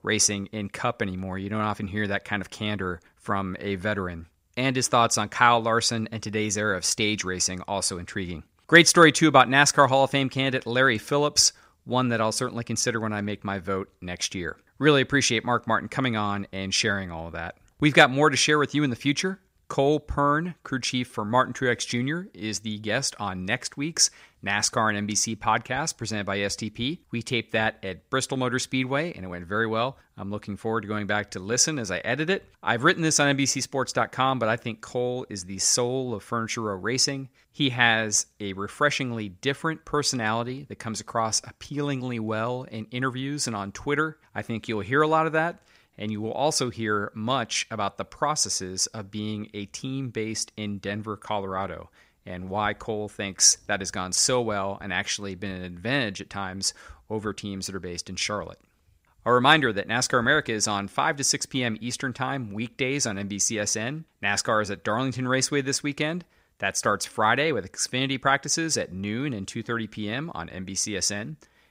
racing in cup anymore you don't often hear that kind of candor from a veteran and his thoughts on kyle larson and today's era of stage racing also intriguing great story too about nascar hall of fame candidate larry phillips one that i'll certainly consider when i make my vote next year really appreciate mark martin coming on and sharing all of that We've got more to share with you in the future. Cole Pern, crew chief for Martin Truex Jr., is the guest on next week's NASCAR and NBC podcast presented by STP. We taped that at Bristol Motor Speedway and it went very well. I'm looking forward to going back to listen as I edit it. I've written this on NBCSports.com, but I think Cole is the soul of Furniture Row Racing. He has a refreshingly different personality that comes across appealingly well in interviews and on Twitter. I think you'll hear a lot of that and you will also hear much about the processes of being a team based in Denver, Colorado and why Cole thinks that has gone so well and actually been an advantage at times over teams that are based in Charlotte. A reminder that NASCAR America is on 5 to 6 p.m. Eastern Time weekdays on NBCSN. NASCAR is at Darlington Raceway this weekend. That starts Friday with Xfinity practices at noon and 2:30 p.m. on NBCSN